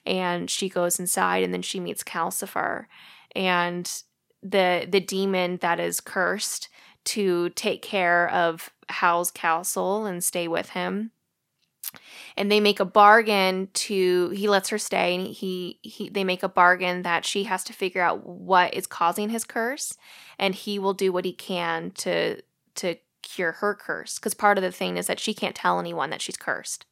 And she goes inside and then she meets Calcifer and the the demon that is cursed to take care of Hal's castle and stay with him and they make a bargain to he lets her stay and he, he they make a bargain that she has to figure out what is causing his curse and he will do what he can to to cure her curse because part of the thing is that she can't tell anyone that she's cursed